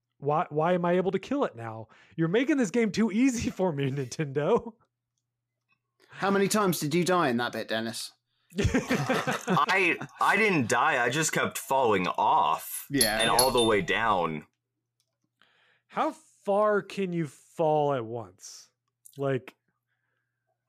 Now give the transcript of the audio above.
why why am I able to kill it now? You're making this game too easy for me, Nintendo. How many times did you die in that bit Dennis? I I didn't die. I just kept falling off. Yeah. And yeah. all the way down. How far can you fall at once? Like